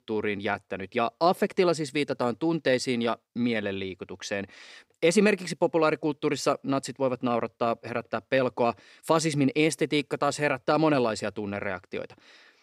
jättänyt. Ja affektilla siis viitataan tunteisiin ja mielenliikutukseen. Esimerkiksi populaarikulttuurissa natsit voivat naurattaa, herättää pelkoa. Fasismin estetiikka taas herättää monenlaisia tunnereaktioita.